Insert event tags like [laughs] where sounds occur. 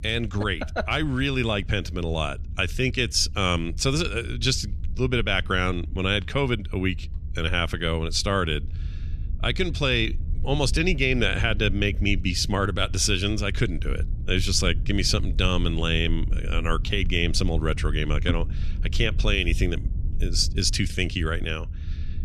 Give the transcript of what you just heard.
and great. [laughs] I really like Pentiment a lot. I think it's. um So this is uh, just a little bit of background. When I had COVID a week. And a half ago when it started, I couldn't play almost any game that had to make me be smart about decisions. I couldn't do it. It was just like, give me something dumb and lame, an arcade game, some old retro game like i don't I can't play anything that is is too thinky right now